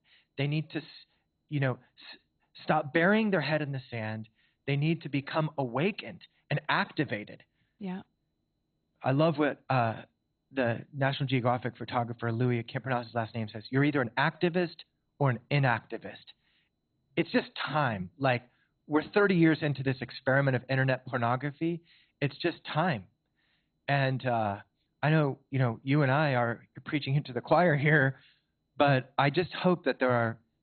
They need to, you know, stop burying their head in the sand. They need to become awakened and activated. Yeah, I love what uh, the National Geographic photographer Louis—I can't pronounce his last name—says. You're either an activist or an inactivist. It's just time. Like we're 30 years into this experiment of internet pornography. It's just time, and uh, I know you know you and I are preaching into the choir here, but I just hope that there are